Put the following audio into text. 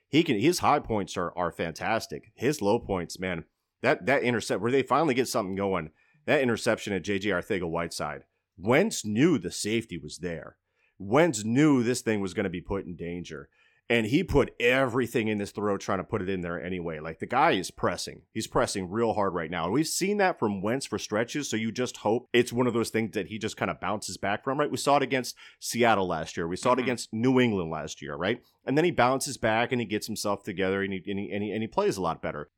he can, his high points are, are fantastic. His low points, man, that, that intercept where they finally get something going. That interception at JJ Arthago Whiteside, Wentz knew the safety was there. Wentz knew this thing was going to be put in danger. And he put everything in his throat trying to put it in there anyway. Like the guy is pressing. He's pressing real hard right now. And we've seen that from Wentz for stretches. So you just hope it's one of those things that he just kind of bounces back from, right? We saw it against Seattle last year. We saw it mm-hmm. against New England last year, right? And then he bounces back and he gets himself together and he, and he, and he, and he plays a lot better.